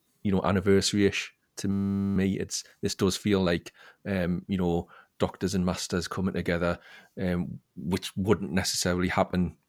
you know, anniversary ish to me. It's this does feel like um, you know, Doctors and Masters coming together, um, which wouldn't necessarily happen